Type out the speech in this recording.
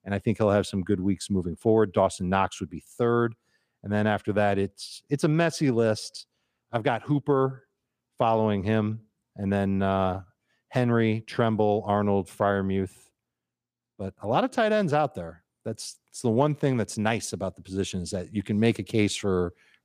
and i think he'll have some good weeks moving forward dawson knox would be third and then after that it's it's a messy list i've got hooper following him and then uh henry tremble arnold firemuth, but a lot of tight ends out there that's, that's the one thing that's nice about the position is that you can make a case for